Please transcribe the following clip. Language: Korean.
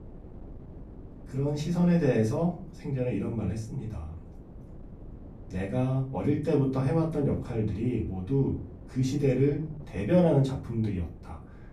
그런 시선에 대해서 생전에 이런 말을 했습니다. 내가 어릴 때부터 해왔던 역할들이 모두 그 시대를 대변하는 작품들이었다.